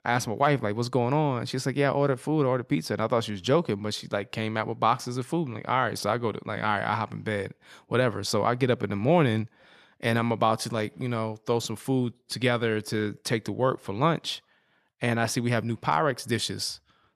I asked my wife, like, what's going on? She's like, yeah, I ordered food, I ordered pizza. And I thought she was joking, but she, like, came out with boxes of food. I'm like, all right. So I go to, like, all right, I hop in bed, whatever. So I get up in the morning, and I'm about to, like, you know, throw some food together to take to work for lunch. And I see we have new Pyrex dishes.